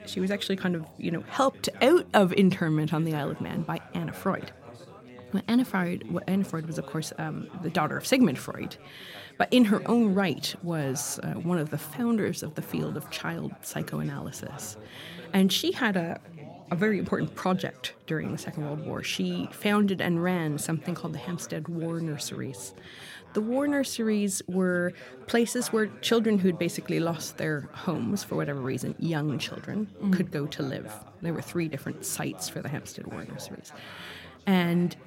she was actually kind of you know helped out of internment on the Isle of Man by Anna Freud. Well, Anna, Freud, Anna Freud was, of course, um, the daughter of Sigmund Freud, but in her own right was uh, one of the founders of the field of child psychoanalysis. And she had a, a very important project during the Second World War. She founded and ran something called the Hampstead War Nurseries. The War Nurseries were places where children who'd basically lost their homes for whatever reason, young children, mm. could go to live. There were three different sites for the Hampstead War Nurseries, and.